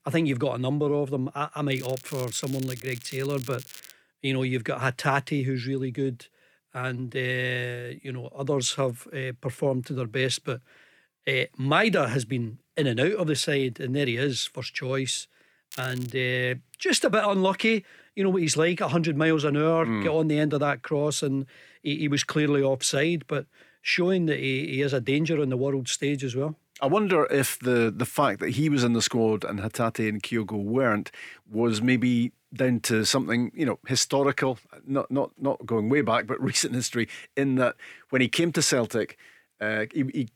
i think you've got a number of them. i, I might opt for someone like greg taylor, but you know, you've got hatati who's really good, and uh, you know, others have uh, performed to their best, but uh, maida has been. In and out of the side, and there he is, first choice, and uh, just a bit unlucky, you know what he's like, hundred miles an hour, mm. get on the end of that cross, and he, he was clearly offside, but showing that he, he is a danger on the world stage as well. I wonder if the, the fact that he was in the squad and Hatate and Kyogo weren't was maybe down to something, you know, historical, not not not going way back, but recent history, in that when he came to Celtic. Uh, he, he,